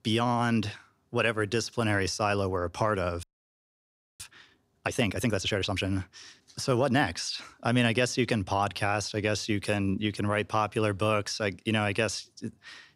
beyond whatever disciplinary silo we're a part of i think i think that's a shared assumption so what next i mean i guess you can podcast i guess you can, you can write popular books like you know i guess